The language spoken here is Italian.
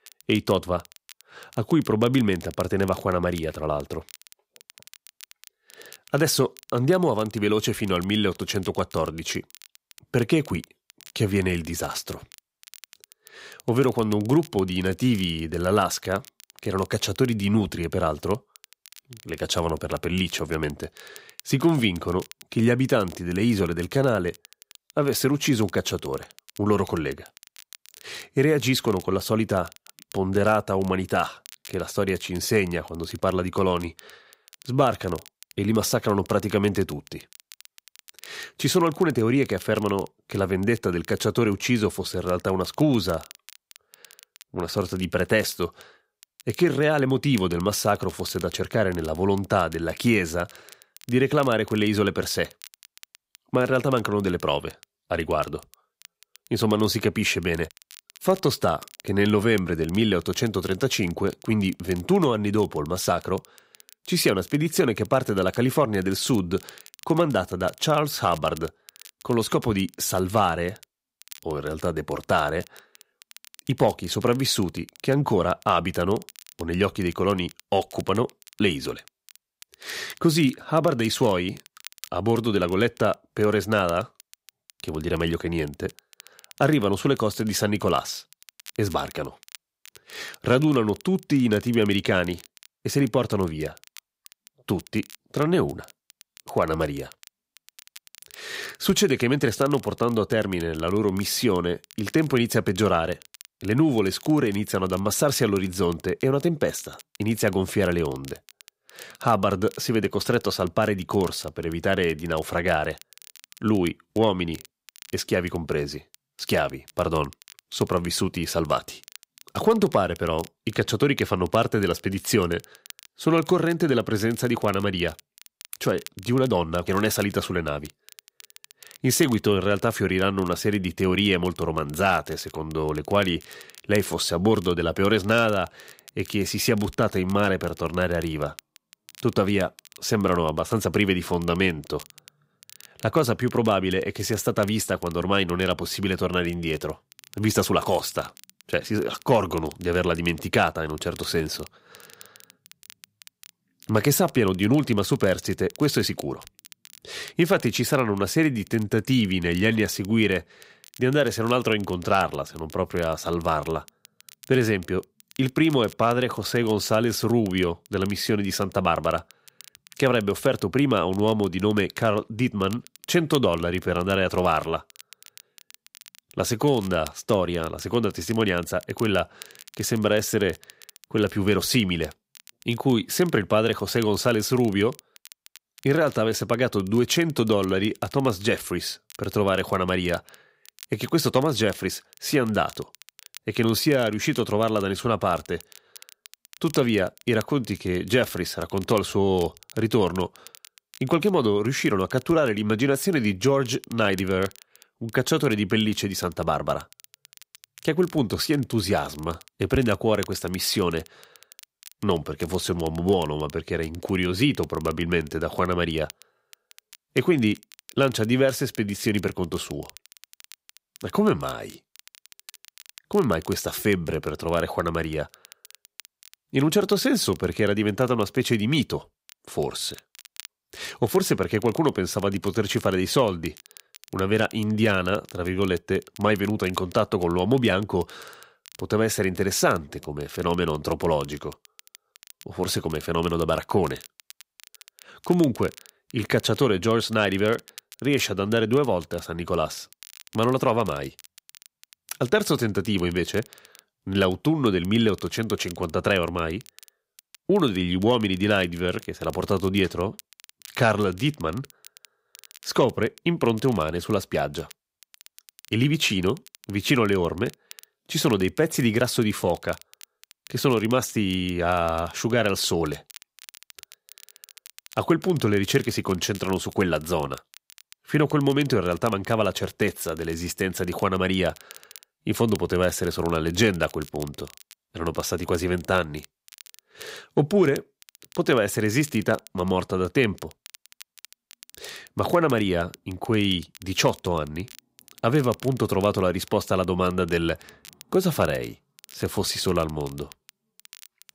e i Totva, a cui probabilmente apparteneva Juana Maria, tra l'altro. Adesso andiamo avanti veloce fino al 1814, perché è qui che avviene il disastro. Ovvero quando un gruppo di nativi dell'Alaska che erano cacciatori di nutrie peraltro le cacciavano per la pelliccia ovviamente si convincono che gli abitanti delle isole del canale avessero ucciso un cacciatore un loro collega e reagiscono con la solita ponderata umanità che la storia ci insegna quando si parla di coloni sbarcano e li massacrano praticamente tutti ci sono alcune teorie che affermano che la vendetta del cacciatore ucciso fosse in realtà una scusa una sorta di pretesto e che il reale motivo del massacro fosse da cercare nella volontà della Chiesa di reclamare quelle isole per sé. Ma in realtà mancano delle prove a riguardo. Insomma, non si capisce bene. Fatto sta che nel novembre del 1835, quindi 21 anni dopo il massacro, ci sia una spedizione che parte dalla California del Sud comandata da Charles Hubbard con lo scopo di salvare, o in realtà deportare, i pochi sopravvissuti che ancora abitano. O, negli occhi dei coloni, occupano le isole. Così Hubbard e i suoi, a bordo della goletta Peoresnada, che vuol dire meglio che niente, arrivano sulle coste di San Nicolás e sbarcano. Radunano tutti i nativi americani e se li portano via, tutti tranne una, Juana Maria. Succede che mentre stanno portando a termine la loro missione, il tempo inizia a peggiorare. Le nuvole scure iniziano ad ammassarsi all'orizzonte e una tempesta inizia a gonfiare le onde. Hubbard si vede costretto a salpare di corsa per evitare di naufragare. Lui, uomini e schiavi compresi, schiavi, pardon, sopravvissuti salvati. A quanto pare, però, i cacciatori che fanno parte della spedizione sono al corrente della presenza di Juana Maria, cioè di una donna che non è salita sulle navi. In seguito in realtà fioriranno una serie di teorie molto romanzate, secondo le quali lei fosse a bordo della peore snada e che si sia buttata in mare per tornare a riva. Tuttavia, sembrano abbastanza prive di fondamento. La cosa più probabile è che sia stata vista quando ormai non era possibile tornare indietro, vista sulla costa, cioè si accorgono di averla dimenticata in un certo senso. Ma che sappiano di un'ultima superstite, questo è sicuro. Infatti ci saranno una serie di tentativi negli anni a seguire di andare se non altro a incontrarla, se non proprio a salvarla. Per esempio, il primo è padre José González Rubio della missione di Santa Barbara, che avrebbe offerto prima a un uomo di nome Carl Dittman 100 dollari per andare a trovarla. La seconda storia, la seconda testimonianza è quella che sembra essere quella più verosimile, in cui sempre il padre José González Rubio. In realtà avesse pagato 200 dollari a Thomas Jeffries per trovare Juana Maria, e che questo Thomas Jeffries sia andato, e che non sia riuscito a trovarla da nessuna parte. Tuttavia, i racconti che Jeffries raccontò al suo ritorno, in qualche modo riuscirono a catturare l'immaginazione di George Nightiver, un cacciatore di pellicce di Santa Barbara. Che a quel punto si entusiasma e prende a cuore questa missione. Non perché fosse un uomo buono, ma perché era incuriosito probabilmente da Juana Maria. E quindi lancia diverse spedizioni per conto suo. Ma come mai? Come mai questa febbre per trovare Juana Maria? In un certo senso perché era diventata una specie di mito, forse. O forse perché qualcuno pensava di poterci fare dei soldi. Una vera indiana, tra virgolette, mai venuta in contatto con l'uomo bianco, poteva essere interessante come fenomeno antropologico. O forse come fenomeno da baraccone. Comunque, il cacciatore George Nydiver riesce ad andare due volte a San Nicolás, ma non la trova mai. Al terzo tentativo, invece, nell'autunno del 1853 ormai, uno degli uomini di Nydiver che se l'ha portato dietro, Carl Dietmann, scopre impronte umane sulla spiaggia. E lì vicino, vicino alle orme, ci sono dei pezzi di grasso di foca. Che sono rimasti a asciugare al sole. A quel punto le ricerche si concentrano su quella zona. Fino a quel momento in realtà mancava la certezza dell'esistenza di Juana Maria. In fondo poteva essere solo una leggenda a quel punto. Erano passati quasi vent'anni. Oppure poteva essere esistita ma morta da tempo. Ma Juana Maria, in quei 18 anni, aveva appunto trovato la risposta alla domanda del cosa farei? se fossi sola al mondo.